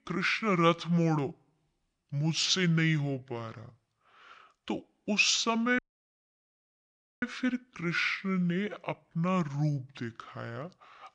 कृष्ण रथ मोड़ो मुझसे नहीं हो पा रहा तो उस समय फिर कृष्ण ने अपना रूप दिखाया